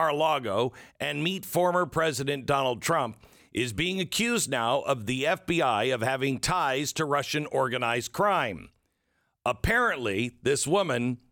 a and meet former president donald trump is being accused now of the fbi of having ties to russian organized crime apparently this woman